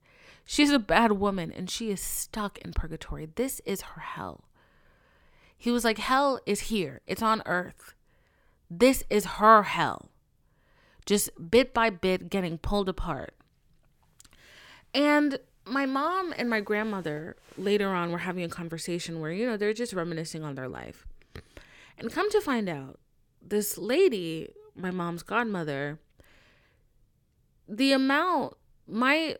She's a bad woman and she is stuck in purgatory. This is her hell. He was like, hell is here, it's on earth. This is her hell. Just bit by bit getting pulled apart. And my mom and my grandmother later on were having a conversation where, you know, they're just reminiscing on their life. And come to find out, this lady, my mom's godmother, the amount might